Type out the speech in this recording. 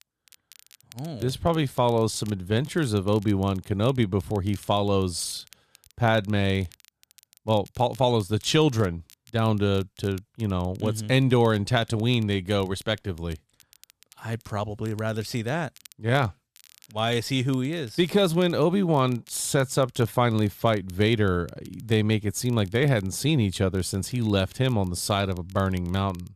oh. this probably follows some adventures of obi-wan kenobi before he follows padme well, Paul follows the children down to, to you know, what's mm-hmm. Endor and Tatooine they go respectively. I'd probably rather see that. Yeah. Why is he who he is? Because when Obi-Wan sets up to finally fight Vader, they make it seem like they hadn't seen each other since he left him on the side of a burning mountain.